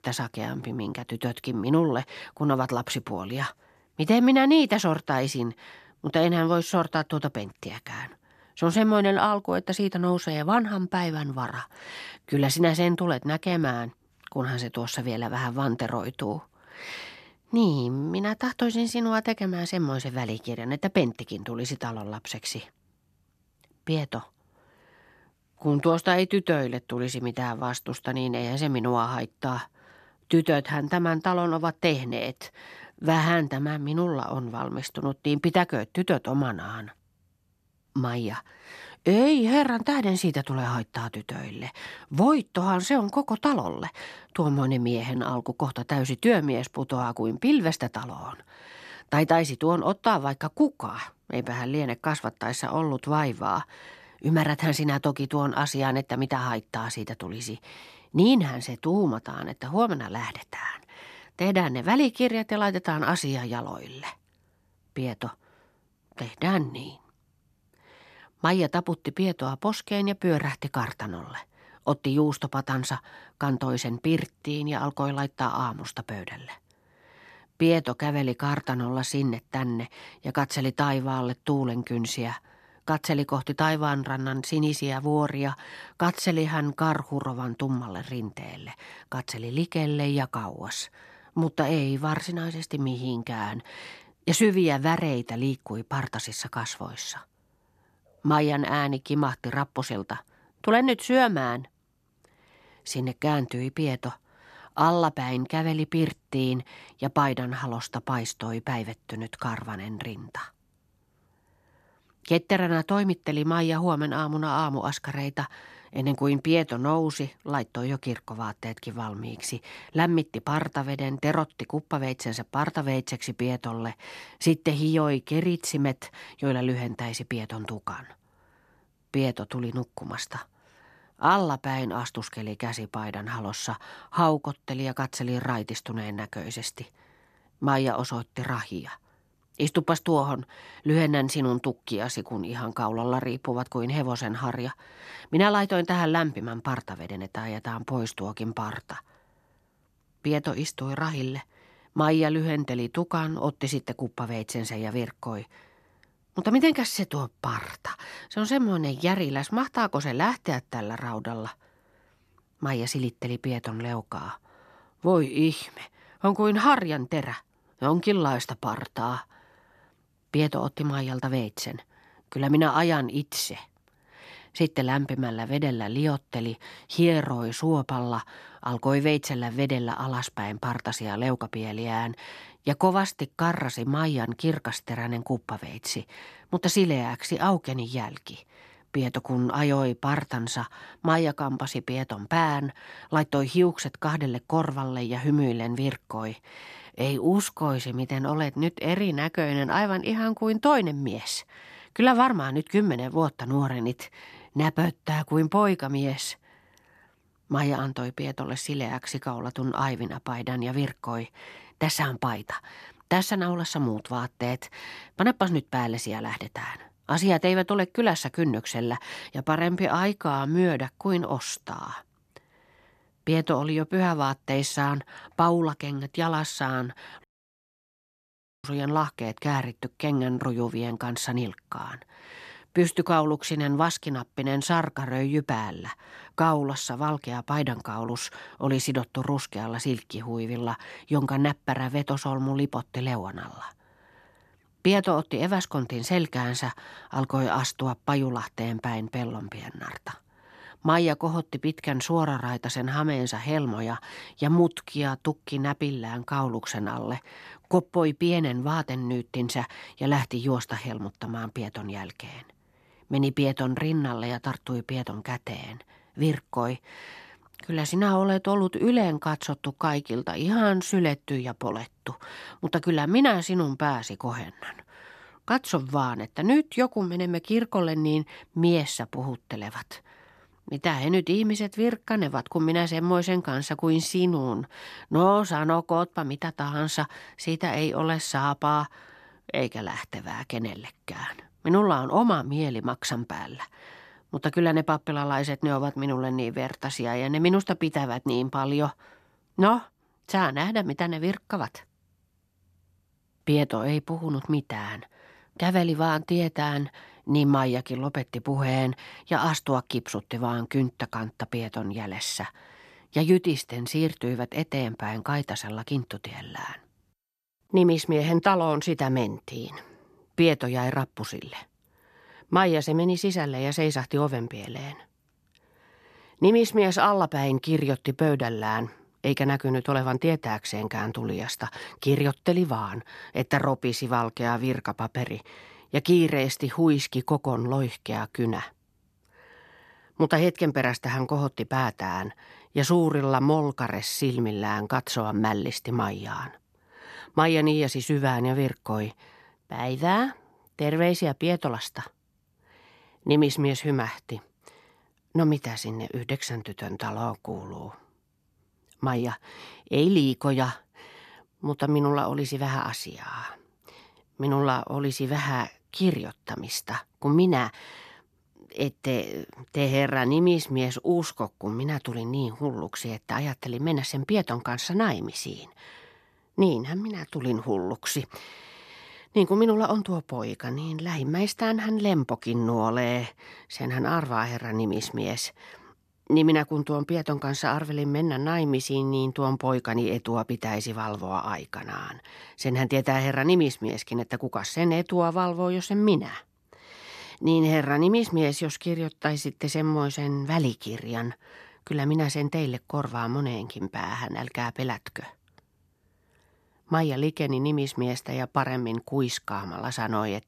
sakeampi, minkä tytötkin minulle, kun ovat lapsipuolia. Miten minä niitä sortaisin? Mutta enhän voi sortaa tuota penttiäkään. Se on semmoinen alku, että siitä nousee vanhan päivän vara. Kyllä sinä sen tulet näkemään, kunhan se tuossa vielä vähän vanteroituu. Niin, minä tahtoisin sinua tekemään semmoisen välikirjan, että penttikin tulisi talon lapseksi. Pieto, kun tuosta ei tytöille tulisi mitään vastusta, niin eihän se minua haittaa. Tytöthän tämän talon ovat tehneet. Vähän tämän minulla on valmistunut, niin pitäkö tytöt omanaan? Maija. Ei herran tähden siitä tulee haittaa tytöille. Voittohan se on koko talolle. Tuommoinen miehen alku kohta täysi työmies putoaa kuin pilvestä taloon. Tai taisi tuon ottaa vaikka kukaan. Eipä hän liene kasvattaessa ollut vaivaa. Ymmärräthän sinä toki tuon asian, että mitä haittaa siitä tulisi. Niinhän se tuumataan, että huomenna lähdetään. Tehdään ne välikirjat ja laitetaan asia jaloille. Pieto, tehdään niin. Maija taputti Pietoa poskeen ja pyörähti kartanolle. Otti juustopatansa, kantoi sen pirttiin ja alkoi laittaa aamusta pöydälle. Pieto käveli kartanolla sinne tänne ja katseli taivaalle tuulen kynsiä katseli kohti taivaanrannan sinisiä vuoria, katseli hän karhurovan tummalle rinteelle, katseli likelle ja kauas, mutta ei varsinaisesti mihinkään, ja syviä väreitä liikkui partasissa kasvoissa. Maijan ääni kimahti rappusilta, tule nyt syömään. Sinne kääntyi Pieto. Allapäin käveli pirttiin ja paidan halosta paistoi päivettynyt karvanen rinta. Ketteränä toimitteli Maija huomen aamuna aamuaskareita, ennen kuin Pieto nousi, laittoi jo kirkkovaatteetkin valmiiksi. Lämmitti partaveden, terotti kuppaveitsensä partaveitseksi Pietolle, sitten hioi keritsimet, joilla lyhentäisi Pieton tukan. Pieto tuli nukkumasta. Allapäin astuskeli käsipaidan halossa, haukotteli ja katseli raitistuneen näköisesti. Maija osoitti rahia. Istupas tuohon, lyhennän sinun tukkiasi, kun ihan kaulalla riippuvat kuin hevosen harja. Minä laitoin tähän lämpimän partaveden, että ajetaan pois tuokin parta. Pieto istui rahille. Maija lyhenteli tukan, otti sitten kuppaveitsensä ja virkkoi. Mutta mitenkäs se tuo parta? Se on semmoinen järiläs. Mahtaako se lähteä tällä raudalla? Maija silitteli Pieton leukaa. Voi ihme, on kuin harjan terä. Onkinlaista partaa. Pieto otti Maijalta veitsen. Kyllä minä ajan itse. Sitten lämpimällä vedellä liotteli, hieroi suopalla, alkoi veitsellä vedellä alaspäin partasia leukapieliään ja kovasti karrasi Maijan kirkasteräinen kuppaveitsi, mutta sileäksi aukeni jälki. Pieto kun ajoi partansa, Maija kampasi Pieton pään, laittoi hiukset kahdelle korvalle ja hymyillen virkkoi. Ei uskoisi, miten olet nyt erinäköinen, aivan ihan kuin toinen mies. Kyllä varmaan nyt kymmenen vuotta nuorenit näpöttää kuin poikamies. Maija antoi Pietolle sileäksi kaulatun aivinapaidan ja virkkoi. Tässä on paita. Tässä naulassa muut vaatteet. Panepas nyt päälle, siellä lähdetään. Asiat eivät ole kylässä kynnyksellä ja parempi aikaa myödä kuin ostaa. Pieto oli jo pyhävaatteissaan, paulakengät jalassaan, sarkahousujen lahkeet kääritty kengän rujuvien kanssa nilkkaan. Pystykauluksinen, vaskinappinen sarka jypäällä. Kaulassa valkea paidankaulus oli sidottu ruskealla silkkihuivilla, jonka näppärä vetosolmu lipotti leuanalla. Pieto otti eväskontin selkäänsä, alkoi astua pajulahteen päin pellonpiennarta. Maija kohotti pitkän suoraraitasen hameensa helmoja ja mutkia tukki näpillään kauluksen alle, koppoi pienen vaatennyyttinsä ja lähti juosta helmuttamaan Pieton jälkeen. Meni Pieton rinnalle ja tarttui Pieton käteen. Virkkoi, Kyllä sinä olet ollut yleen katsottu kaikilta, ihan syletty ja polettu, mutta kyllä minä sinun pääsi kohennan. Katso vaan, että nyt joku menemme kirkolle, niin miessä puhuttelevat. Mitä he nyt ihmiset virkkanevat, kun minä semmoisen kanssa kuin sinun? No, sanokootpa mitä tahansa, siitä ei ole saapaa eikä lähtevää kenellekään. Minulla on oma mieli maksan päällä. Mutta kyllä ne pappilalaiset, ne ovat minulle niin vertaisia ja ne minusta pitävät niin paljon. No, saa nähdä, mitä ne virkkavat. Pieto ei puhunut mitään. Käveli vaan tietään, niin Maijakin lopetti puheen ja astua kipsutti vaan kynttäkantta Pieton jälessä. Ja jytisten siirtyivät eteenpäin kaitasella kinttutiellään. Nimismiehen taloon sitä mentiin. Pieto jäi rappusille. Maija se meni sisälle ja seisahti ovenpieleen. Nimismies allapäin kirjoitti pöydällään, eikä näkynyt olevan tietääkseenkään tulijasta. Kirjoitteli vaan, että ropisi valkea virkapaperi ja kiireesti huiski kokon loihkea kynä. Mutta hetken perästä hän kohotti päätään ja suurilla molkare silmillään katsoa mällisti Maijaan. Maija niijasi syvään ja virkkoi, päivää, terveisiä Pietolasta. Nimismies hymähti. No mitä sinne yhdeksän tytön taloon kuuluu? Maija, ei liikoja, mutta minulla olisi vähän asiaa. Minulla olisi vähän kirjoittamista, kun minä, ette te herra nimismies usko, kun minä tulin niin hulluksi, että ajattelin mennä sen Pieton kanssa naimisiin. Niinhän minä tulin hulluksi. Niin kuin minulla on tuo poika, niin lähimmäistään hän lempokin nuolee. Sen hän arvaa, herra nimismies. Niin minä kun tuon Pieton kanssa arvelin mennä naimisiin, niin tuon poikani etua pitäisi valvoa aikanaan. Sen hän tietää herra nimismieskin, että kuka sen etua valvoo, jos en minä. Niin herra nimismies, jos kirjoittaisitte semmoisen välikirjan, kyllä minä sen teille korvaa moneenkin päähän, älkää pelätkö. Maija Likeni nimismiestä ja paremmin kuiskaamalla sanoi,